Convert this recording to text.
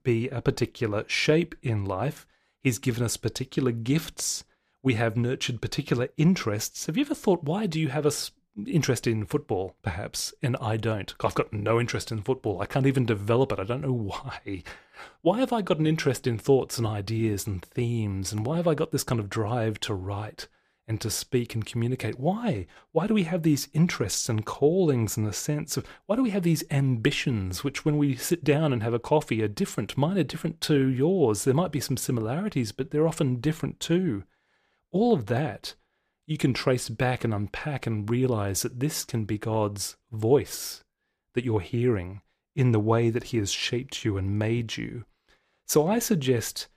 be a particular shape in life. He's given us particular gifts. We have nurtured particular interests. Have you ever thought, why do you have an interest in football, perhaps? And I don't. I've got no interest in football. I can't even develop it. I don't know why. Why have I got an interest in thoughts and ideas and themes? And why have I got this kind of drive to write? And to speak and communicate. Why? Why do we have these interests and callings and the sense of why do we have these ambitions, which when we sit down and have a coffee are different? Mine are different to yours. There might be some similarities, but they're often different too. All of that you can trace back and unpack and realize that this can be God's voice that you're hearing in the way that He has shaped you and made you. So I suggest